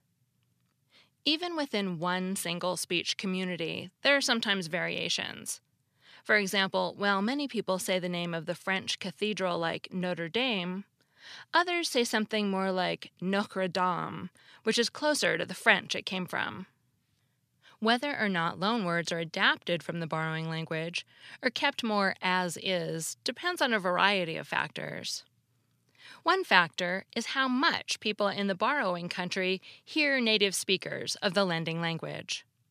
Even within one single speech community, there are sometimes variations. For example, while many people say the name of the French cathedral like Notre Dame, others say something more like Notre Dame, which is closer to the French it came from. Whether or not loanwords are adapted from the borrowing language or kept more as is depends on a variety of factors. One factor is how much people in the borrowing country hear native speakers of the lending language.